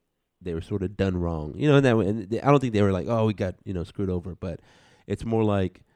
they were sort of done wrong. you know, and, that, and they, i don't think they were like, oh, we got, you know, screwed over. but it's more like